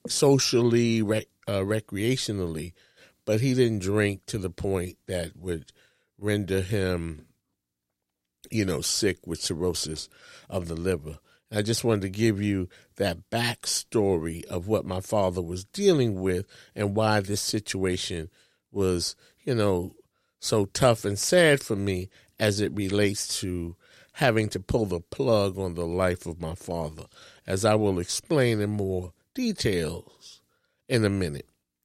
socially, rec- uh, recreationally, but he didn't drink to the point that would render him, you know, sick with cirrhosis of the liver. I just wanted to give you that backstory of what my father was dealing with and why this situation was, you know, so tough and sad for me as it relates to having to pull the plug on the life of my father as i will explain in more details in a minute